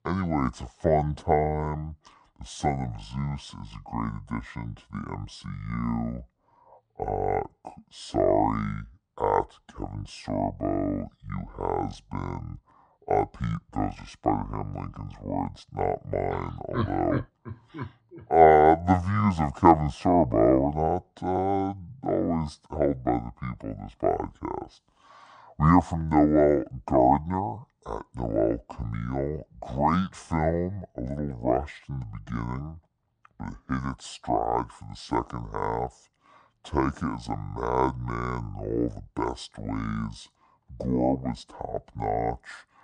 anyway it's a fun time the son of zeus is a great addition to the mcu uh, sorry at kevin sorbo you has been uh, pete those are spider-ham lincoln's words not mine although uh, the views of kevin sorbo are not uh, always held by the people of this podcast we hear from noel gardner at noel camille great film a little rushed in the beginning Hit its stride for the second half. Take it as a madman in all the best ways. Gore was top notch.